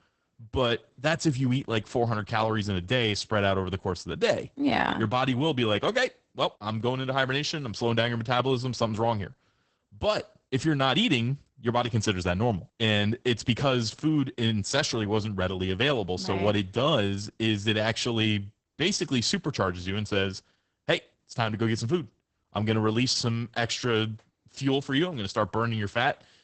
But that's if you eat like 400 calories in a day, spread out over the course of the day. Yeah. Your body will be like, okay. Well, I'm going into hibernation. I'm slowing down your metabolism. Something's wrong here. But if you're not eating, your body considers that normal. And it's because food ancestrally wasn't readily available. Right. So, what it does is it actually basically supercharges you and says, hey, it's time to go get some food. I'm going to release some extra fuel for you. I'm going to start burning your fat.